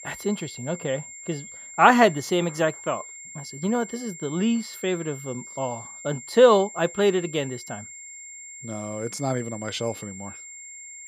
That's interesting. Okay. Because I had the same exact thought. I said, you know what? This is the least favorite of them all until I played it again this time. No, it's not even on my shelf anymore.